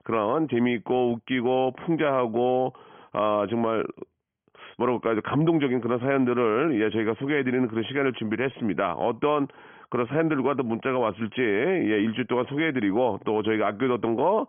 그런 재미있고 웃기고 풍자하고 아 정말 뭐라고 할까 감동적인 그런 사연들을, 이제 저희가 소개해드리는 그런 시간을 준비를 했습니다. 어떤 그런 사연들과 또 문자가 왔을지, 예, 일주일 동안 소개해드리고, 또 저희가 아껴뒀던 거,